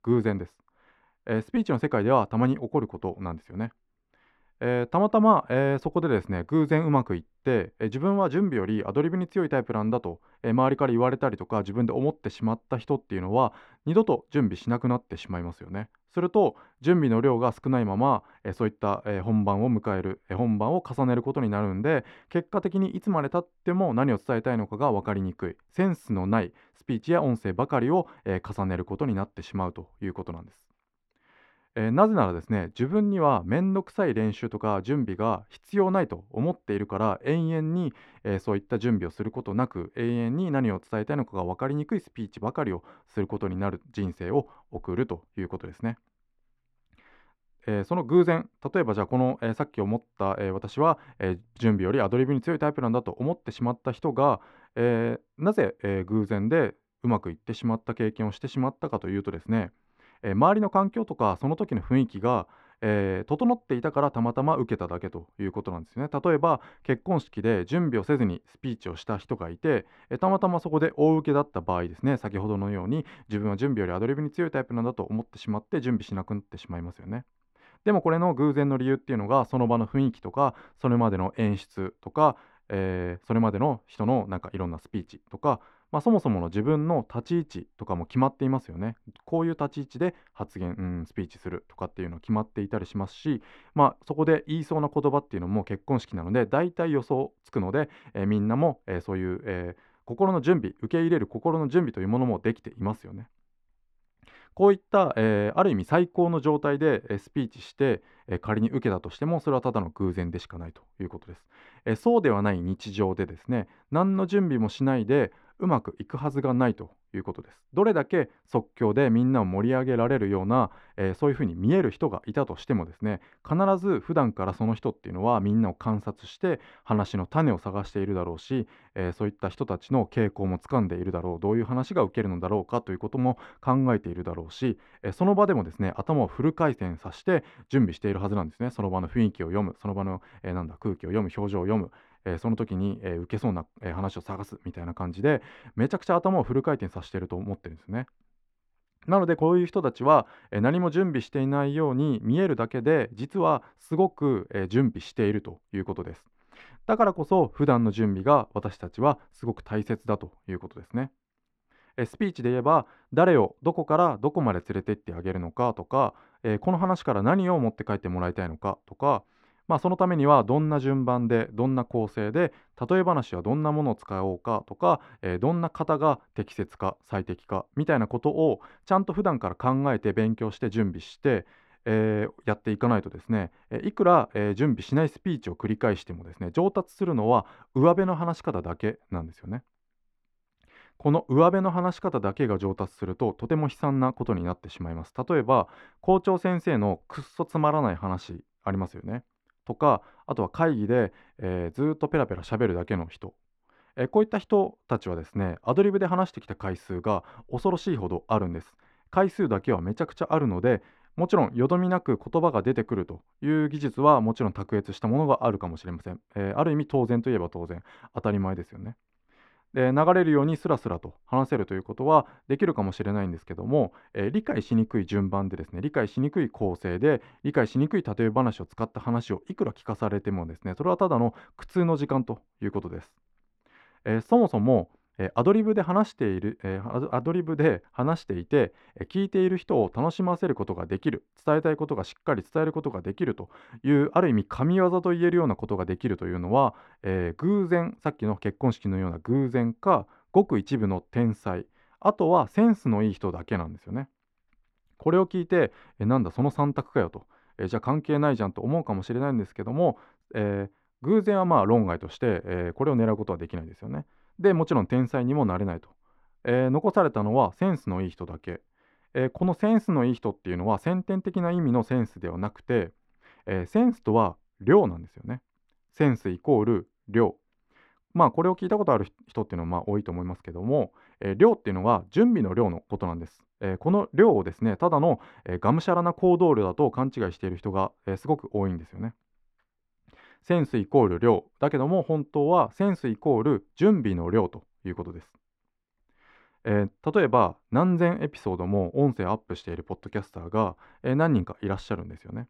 偶然です。えー、スピーチの世界ではたまに起こるこるとなんですよね、えー、たまたま、えー、そこでですね偶然うまくいって、えー、自分は準備よりアドリブに強いタイプなんだと、えー、周りから言われたりとか自分で思ってしまった人っていうのは二度と準備ししななくなってままいますよねすると準備の量が少ないまま、えー、そういった、えー、本番を迎える、えー、本番を重ねることになるんで結果的にいつまでたっても何を伝えたいのかが分かりにくいセンスのないスピーチや音声ばかりを、えー、重ねることになってしまうということなんです。えー、なぜならですね自分には面倒くさい練習とか準備が必要ないと思っているから永遠に、えー、そういった準備をすることなく永遠に何を伝えたいのかが分かりにくいスピーチばかりをすることになる人生を送るということですね。えー、その偶然例えばじゃあこの、えー、さっき思った、えー、私は、えー、準備よりアドリブに強いタイプなんだと思ってしまった人が、えー、なぜ、えー、偶然でうまくいってしまった経験をしてしまったかというとですねえ周りの環境とかその時の雰囲気が、えー、整っていたからたまたま受けただけということなんですね例えば結婚式で準備をせずにスピーチをした人がいてえたまたまそこで大受けだった場合ですね先ほどのように自分は準備よりアドリブに強いタイプなんだと思ってしまって準備しなくなってしまいますよねでもこれの偶然の理由っていうのがその場の雰囲気とかそれまでの演出とか、えー、それまでの人のなんかいろんなスピーチとかそ、まあ、そもそもものの自分の立ち位置とかも決ままっていますよね。こういう立ち位置で発言スピーチするとかっていうのは決まっていたりしますしまあそこで言いそうな言葉っていうのも結婚式なのでだいたい予想つくので、えー、みんなも、えー、そういう、えー、心の準備受け入れる心の準備というものもできていますよね。こういった、えー、ある意味最高の状態でスピーチして、えー、仮に受けたとしてもそれはただの偶然でしかないということです、えー、そうではない日常でですね何の準備もしないでうまくいくはずがないと。いうことですどれだけ即興でみんなを盛り上げられるような、えー、そういうふうに見える人がいたとしてもですね必ず普段からその人っていうのはみんなを観察して話の種を探しているだろうし、えー、そういった人たちの傾向もつかんでいるだろうどういう話が受けるのだろうかということも考えているだろうし、えー、その場でもですね頭をフル回転させて準備しているはずなんですね。そそのののの場場の雰囲気気ををを読読読むむむ空表情えー、その時に、えー、受けそうな、えー、話を探すみたいな感じでめちゃくちゃ頭をフル回転させていると思ってるんですねなのでこういう人たちは、えー、何も準備していないように見えるだけで実はすごく、えー、準備しているということですだからこそ普段の準備が私たちはすごく大切だということですね、えー、スピーチで言えば誰をどこからどこまで連れてってあげるのかとか、えー、この話から何を持って帰ってもらいたいのかとかまあ、そのためにはどんな順番でどんな構成で例え話はどんなものを使おうかとかえどんな型が適切か最適かみたいなことをちゃんと普段から考えて勉強して準備してえやっていかないとですねいくらえ準備しないスピーチを繰り返してもですね上達するのは上辺の話し方だけなんですよねこの上辺の話し方だけが上達するととても悲惨なことになってしまいます。例えば校長先生のくっそつまらない話ありますよね。とかあとは会議で、えー、ずっとペラペラしゃべるだけの人、えー、こういった人たちはですねアドリブで話してきた回数だけはめちゃくちゃあるのでもちろんよどみなく言葉が出てくるという技術はもちろん卓越したものがあるかもしれません、えー、ある意味当然といえば当然当たり前ですよね流れるようにスラスラと話せるということはできるかもしれないんですけども、えー、理解しにくい順番でですね理解しにくい構成で理解しにくい例え話を使った話をいくら聞かされてもですねそれはただの苦痛の時間ということです。そ、えー、そもそもアドリブで話していて、えー、聞いている人を楽しませることができる伝えたいことがしっかり伝えることができるというある意味神業と言えるようなことができるというのは、えー、偶然さっきの結婚式のような偶然かごく一部の天才あとはセンスのいい人だけなんですよねこれを聞いて「えー、なんだその三択かよと」と、えー「じゃあ関係ないじゃん」と思うかもしれないんですけども、えー、偶然はまあ論外として、えー、これを狙うことはできないですよね。で、もちろん天才にもなれないと、えー、残されたのはセンスのいい人だけ、えー、このセンスのいい人っていうのは先天的な意味のセンスではなくて、えー、センスとは量なんですよね。センスイコール量まあこれを聞いたことある人っていうのはまあ多いと思いますけども、えー、量っていうのは準備の量のことなんです、えー、この量をですねただのがむしゃらな行動量だと勘違いしている人がすごく多いんですよねセンスイコール量だけども本当はセンスイコール準備の量とということです、えー、例えば何千エピソードも音声アップしているポッドキャスターが何人かいらっしゃるんですよね